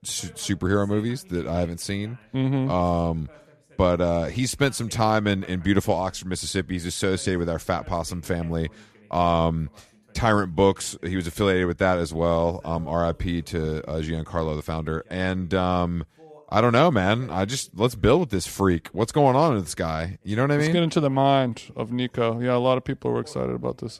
superhero movies that I haven't seen mm-hmm. um but uh, he spent some time in, in beautiful Oxford, Mississippi. He's associated with our Fat Possum family. Um, Tyrant Books, he was affiliated with that as well. Um, RIP to uh, Giancarlo, the founder. And. Um, I don't know, man. I just let's build with this freak. What's going on with this guy? You know what let's I mean? Let's get into the mind of Nico. Yeah, a lot of people were excited about this